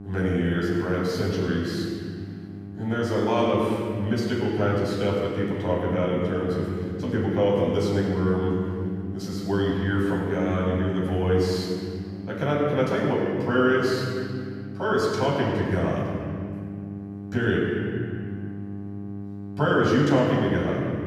many years and perhaps centuries. And there's a lot of mystical kinds of stuff that people talk about in terms of some people call it the listening room. This is where you hear from God, you hear the voice. Now, can, I, can I tell you what prayer is? Prayer is talking to God. Period. Prayer is you talking to God.